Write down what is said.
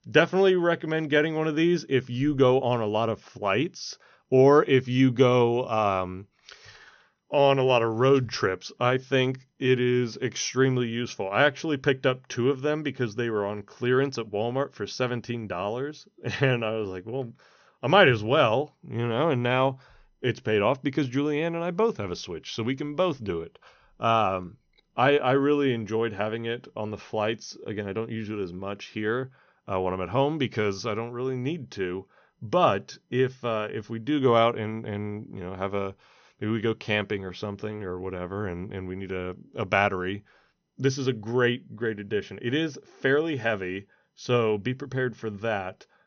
definitely recommend getting one of these if you go on a lot of flights or if you go um on a lot of road trips. I think it is extremely useful. I actually picked up two of them because they were on clearance at Walmart for $17 and I was like, well, I might as well, you know, and now it's paid off because Julianne and I both have a Switch so we can both do it. Um I I really enjoyed having it on the flights. Again, I don't use it as much here uh, when I'm at home because I don't really need to, but if uh if we do go out and and, you know, have a Maybe we go camping or something or whatever and, and we need a, a battery this is a great great addition it is fairly heavy so be prepared for that